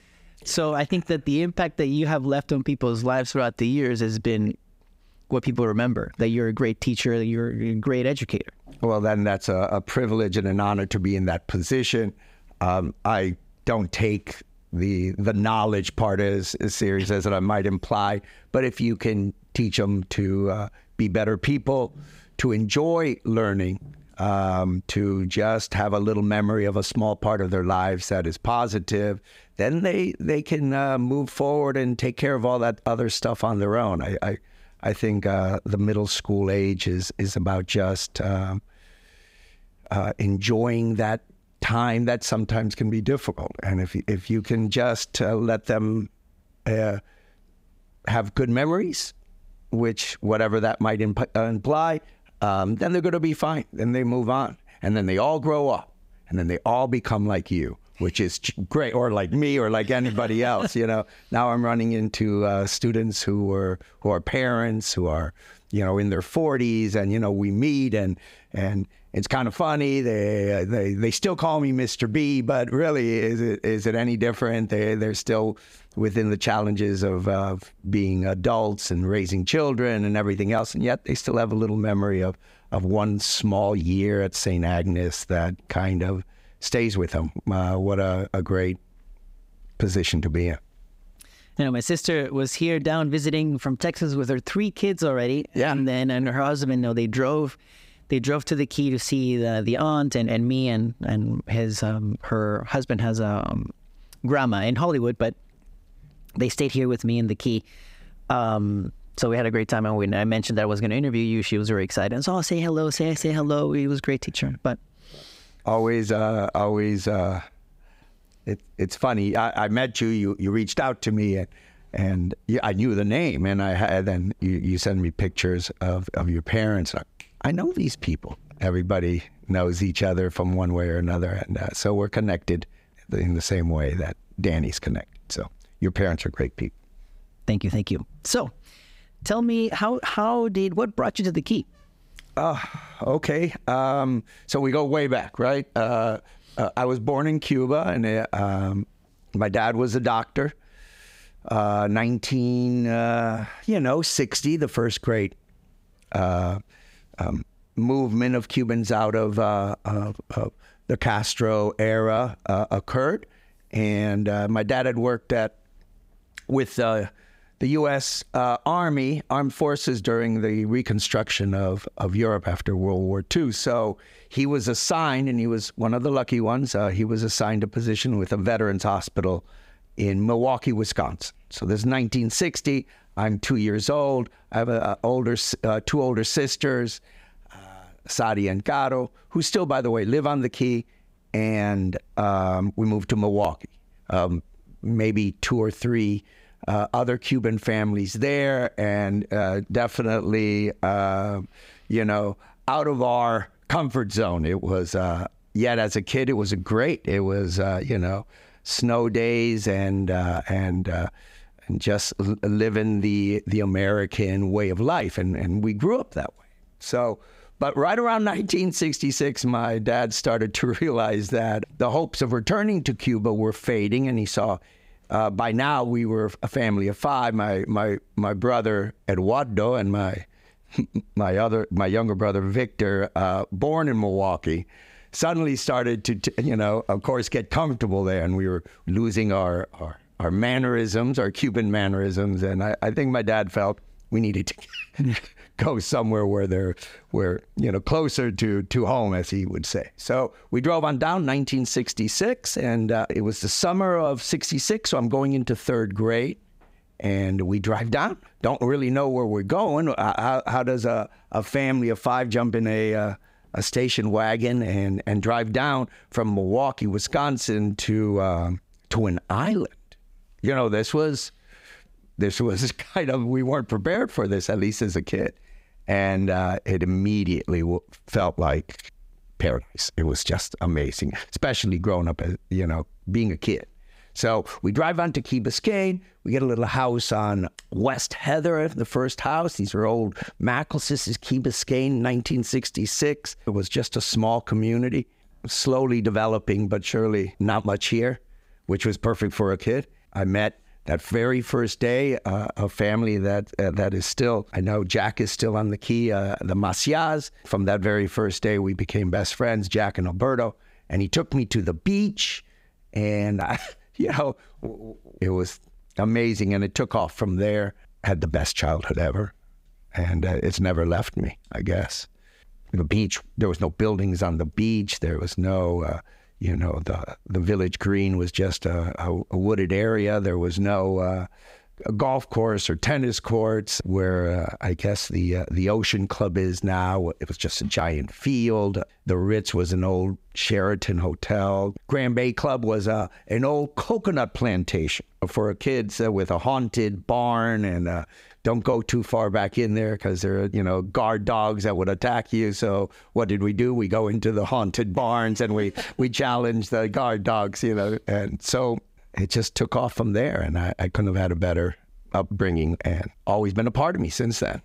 So I think that the impact that you have left on people's lives throughout the years has been what people remember—that you're a great teacher, that you're a great educator. Well, then that's a, a privilege and an honor to be in that position. Um, I don't take the the knowledge part as, as serious as I might imply, but if you can teach them to uh, be better people. To enjoy learning, um, to just have a little memory of a small part of their lives that is positive, then they, they can uh, move forward and take care of all that other stuff on their own. I, I, I think uh, the middle school age is, is about just uh, uh, enjoying that time that sometimes can be difficult. And if, if you can just uh, let them uh, have good memories, which, whatever that might impi- uh, imply, um, then they're gonna be fine, then they move on, and then they all grow up, and then they all become like you, which is great, or like me or like anybody else. you know now I'm running into uh students who are who are parents who are you know in their forties, and you know we meet and and it's kind of funny they uh, they they still call me Mr B, but really is it is it any different they they're still Within the challenges of, of being adults and raising children and everything else, and yet they still have a little memory of of one small year at St. Agnes that kind of stays with them. Uh, what a, a great position to be in! You know, my sister was here down visiting from Texas with her three kids already, yeah. and then and her husband. You know they drove, they drove to the key to see the, the aunt and, and me and and his um, her husband has a um, grandma in Hollywood, but. They stayed here with me in the key, um, so we had a great time. And, we, and I mentioned that I was going to interview you, she was very excited. And so I say hello, say say hello. It was great, teacher. But always, uh, always, uh, it, it's funny. I, I met you. You you reached out to me, and, and I knew the name. And I had, you, you send me pictures of of your parents. I know these people. Everybody knows each other from one way or another, and uh, so we're connected in the same way that Danny's connected. Your parents are great people. Thank you, thank you. So, tell me how, how did what brought you to the key? Uh, okay. Um, so we go way back, right? Uh, uh, I was born in Cuba, and uh, um, my dad was a doctor. Uh, Nineteen, uh, you know, sixty—the first great uh, um, movement of Cubans out of, uh, of, of the Castro era uh, occurred, and uh, my dad had worked at. With uh, the US uh, Army, armed forces during the reconstruction of, of Europe after World War II. So he was assigned, and he was one of the lucky ones. Uh, he was assigned a position with a veterans hospital in Milwaukee, Wisconsin. So this is 1960. I'm two years old. I have a, a older uh, two older sisters, uh, Sadi and Caro, who still, by the way, live on the key. And um, we moved to Milwaukee, um, maybe two or three. Uh, other Cuban families there, and uh, definitely, uh, you know, out of our comfort zone. It was uh, yet as a kid, it was great. It was uh, you know, snow days and uh, and, uh, and just living the the American way of life, and and we grew up that way. So, but right around 1966, my dad started to realize that the hopes of returning to Cuba were fading, and he saw. Uh, by now we were a family of five. My, my my brother Eduardo and my my other my younger brother Victor, uh, born in Milwaukee, suddenly started to, to you know of course get comfortable there, and we were losing our, our, our mannerisms, our Cuban mannerisms, and I I think my dad felt we needed to go somewhere where there. We're, you know, closer to, to home, as he would say. So we drove on down, 1966, and uh, it was the summer of 66, so I'm going into third grade, and we drive down. Don't really know where we're going. Uh, how, how does a, a family of five jump in a, uh, a station wagon and, and drive down from Milwaukee, Wisconsin, to, uh, to an island? You know, this was, this was kind of, we weren't prepared for this, at least as a kid. And uh, it immediately felt like paradise. It was just amazing, especially growing up, you know, being a kid. So we drive on to Key Biscayne. We get a little house on West Heather, the first house. These are old Mackelsis' Key Biscayne, 1966. It was just a small community, slowly developing, but surely not much here, which was perfect for a kid. I met. That very first day, uh, a family that uh, that is still—I know Jack is still on the key. Uh, the Masias. From that very first day, we became best friends, Jack and Alberto. And he took me to the beach, and I, you know, it was amazing. And it took off from there. I had the best childhood ever, and uh, it's never left me. I guess the beach. There was no buildings on the beach. There was no. Uh, you know the the village green was just a, a, a wooded area. There was no uh, golf course or tennis courts where uh, I guess the uh, the ocean club is now. It was just a giant field. The Ritz was an old Sheraton hotel. Grand Bay Club was a uh, an old coconut plantation for kids so with a haunted barn and a. Uh, don't go too far back in there because there are, you know, guard dogs that would attack you. So, what did we do? We go into the haunted barns and we, we challenge the guard dogs, you know. And so it just took off from there. And I, I couldn't have had a better upbringing and always been a part of me since then.